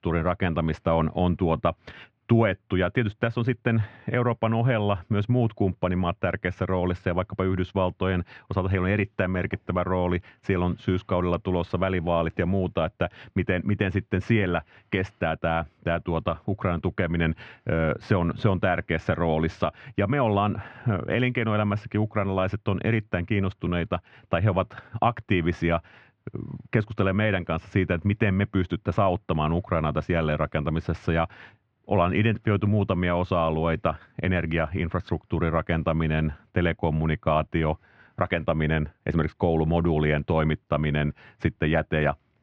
rakentamista on, on tuota. Tuettuja. Tietysti tässä on sitten Euroopan ohella myös muut kumppanimaat tärkeässä roolissa ja vaikkapa Yhdysvaltojen osalta heillä on erittäin merkittävä rooli. Siellä on syyskaudella tulossa välivaalit ja muuta, että miten, miten sitten siellä kestää tämä, tämä tuota, Ukrainan tukeminen. Se on, se on tärkeässä roolissa ja me ollaan elinkeinoelämässäkin ukrainalaiset on erittäin kiinnostuneita tai he ovat aktiivisia keskustelemaan meidän kanssa siitä, että miten me pystyttäisiin auttamaan Ukrainaa tässä jälleenrakentamisessa ja Ollaan identifioitu muutamia osa-alueita, energia, infrastruktuurin rakentaminen, telekommunikaatio, rakentaminen, esimerkiksi koulumoduulien toimittaminen, sitten jäte- ja